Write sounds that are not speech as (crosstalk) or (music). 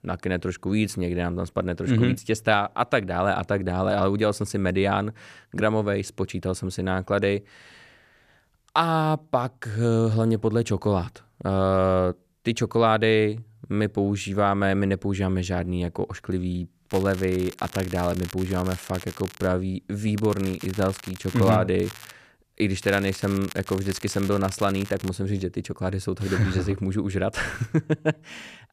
nakne trošku víc, někde nám tam spadne trošku mm-hmm. víc těsta a tak dále a tak dále, ale udělal jsem si medián, gramový, spočítal jsem si náklady a pak hlavně podle čokolád. Ty čokolády my používáme, my nepoužíváme žádný jako ošklivý, polevy a tak dále. My používáme fakt jako pravý, výborný italský čokolády. Mm-hmm. I když teda nejsem, jako vždycky jsem byl naslaný, tak musím říct, že ty čokolády jsou tak dobrý, (laughs) že si jich můžu užrat.